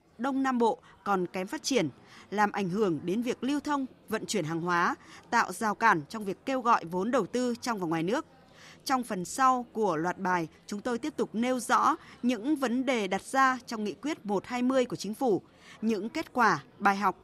Đông Nam Bộ còn kém phát triển, làm ảnh hưởng đến việc lưu thông, vận chuyển hàng hóa, tạo rào cản trong việc kêu gọi vốn đầu tư trong và ngoài nước. Trong phần sau của loạt bài, chúng tôi tiếp tục nêu rõ những vấn đề đặt ra trong nghị quyết 120 của chính phủ, những kết quả, bài học,